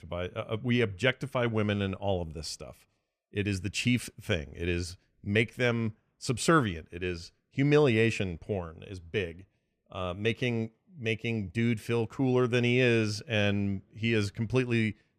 uh, we objectify women in all of this stuff it is the chief thing it is make them subservient it is humiliation porn is big uh, making making dude feel cooler than he is and he has completely sub,